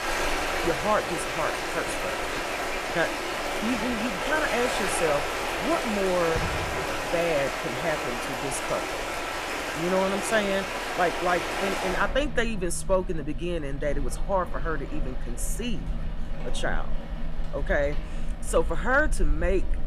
your heart just heart hurts for these people okay you you, you kind of ask yourself what more bad can happen to this couple you know what I'm saying like like and and I think they even spoke in the beginning that it was hard for her to even conceive a child okay so for her to make